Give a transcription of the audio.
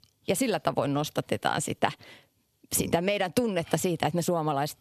Ja sillä tavoin nostatetaan sitä, sitä meidän tunnetta siitä, että me suomalaiset,